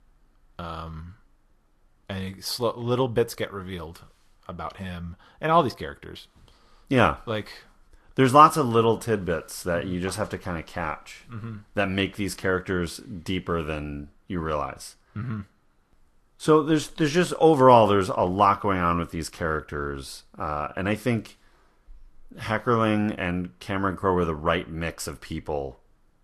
um and slow, little bits get revealed about him and all these characters. Yeah, like there's lots of little tidbits that you just have to kind of catch mm-hmm. that make these characters deeper than you realize. Mm-hmm. So there's there's just overall there's a lot going on with these characters, uh, and I think Hackerling and Cameron Crowe were the right mix of people